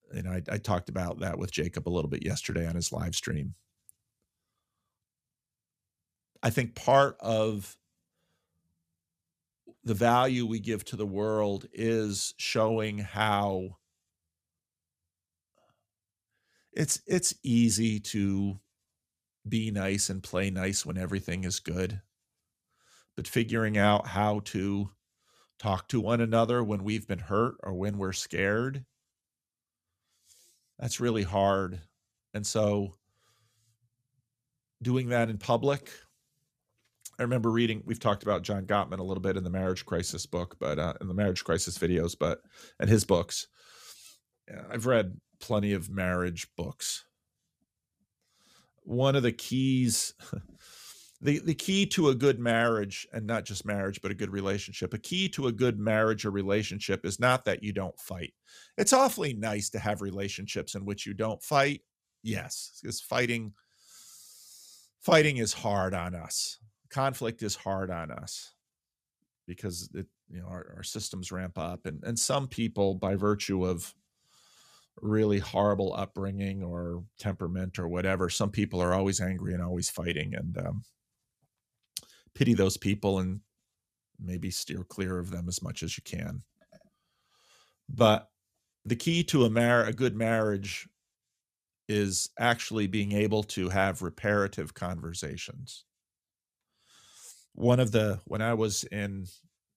you know I, I talked about that with jacob a little bit yesterday on his live stream i think part of the value we give to the world is showing how it's it's easy to be nice and play nice when everything is good but figuring out how to talk to one another when we've been hurt or when we're scared that's really hard and so doing that in public i remember reading we've talked about john gottman a little bit in the marriage crisis book but uh, in the marriage crisis videos but and his books yeah, i've read plenty of marriage books one of the keys the, the key to a good marriage and not just marriage but a good relationship a key to a good marriage or relationship is not that you don't fight it's awfully nice to have relationships in which you don't fight yes because fighting fighting is hard on us conflict is hard on us because it, you know our, our systems ramp up and, and some people by virtue of really horrible upbringing or temperament or whatever, some people are always angry and always fighting and um, pity those people and maybe steer clear of them as much as you can. But the key to a mar- a good marriage is actually being able to have reparative conversations one of the when i was in